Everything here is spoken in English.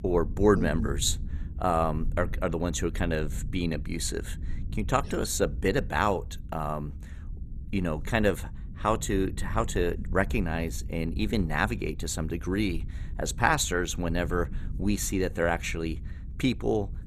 or board mm-hmm. members— um, are, are the ones who are kind of being abusive can you talk to us a bit about um, you know kind of how to, to how to recognize and even navigate to some degree as pastors whenever we see that they're actually people